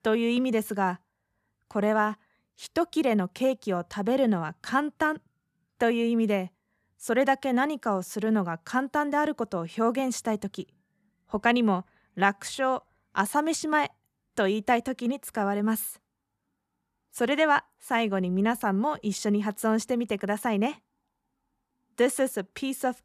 という意味ですがこれは一切れのケーキを食べるのは簡単という意味で、それだけ何かをするのが簡単であることを表現したいとき、他にも、楽勝、朝飯前と言いたいときに使われます。それでは、最後に皆さんも一緒に発音してみてくださいね。This is a piece of